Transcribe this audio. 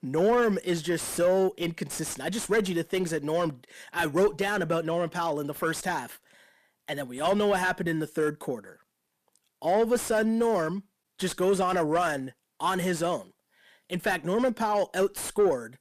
norm is just so inconsistent i just read you the things that norm i wrote down about norman powell in the first half and then we all know what happened in the third quarter all of a sudden norm just goes on a run on his own. in fact, norman powell outscored